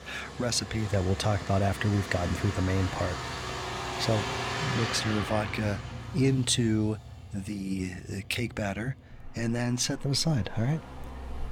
recipe that we'll talk about after we've gotten through the main part so, mix your vodka into the cake batter and then set them aside. All right.